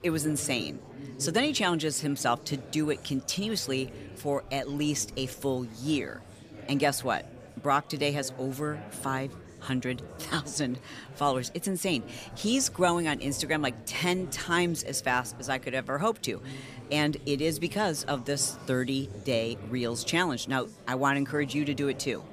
It was insane. So then he challenges himself to do it continuously for at least a full year. And guess what? Brock today has over five. 100,000 followers. It's insane. He's growing on Instagram like 10 times as fast as I could ever hope to. And it is because of this 30-day Reels challenge. Now, I want to encourage you to do it too.